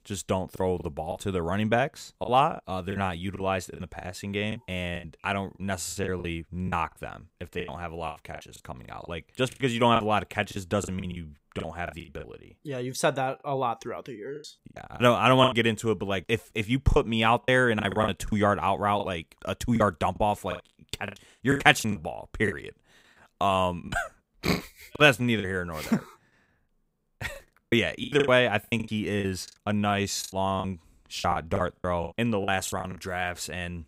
just don't throw the ball to their running backs a lot uh, they're not utilized in the passing game and i don't necessarily knock them if they don't have a lot of catches coming out like just because you don't have a lot of catches doesn't mean you don't have the ability yeah you've said that a lot throughout the years yeah i don't i don't want to get into it but like if if you put me out there and i run a two yard out route like a two yard dump off like catch you're catching the ball period um but that's neither here nor there But yeah, either way, I think he is a nice long shot dart throw in the last round of drafts. And